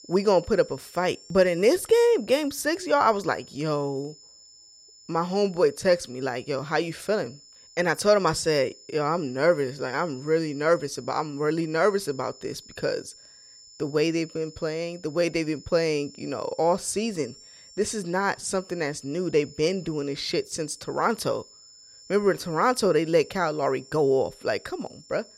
we're gonna put up a fight but in this game game six y'all i was like yo my homeboy text me like yo how you feeling and i told him i said yo i'm nervous like i'm really nervous about i'm really nervous about this because the way they've been playing, the way they've been playing, you know, all season. This is not something that's new. They've been doing this shit since Toronto. Remember in Toronto, they let Kyle Lowry go off. Like, come on, bro.